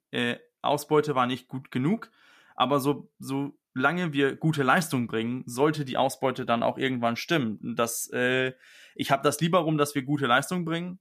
Ausbeute war nicht gut genug, aber so so lange wir gute Leistung bringen, sollte die Ausbeute dann auch irgendwann stimmen. Das, äh, ich habe das lieber rum, dass wir gute Leistung bringen